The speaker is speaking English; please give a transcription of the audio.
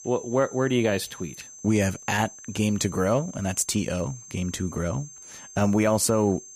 Wh- wh- where do you guys tweet? We have at game to grow and that's T O, Game2Grow. Um, we also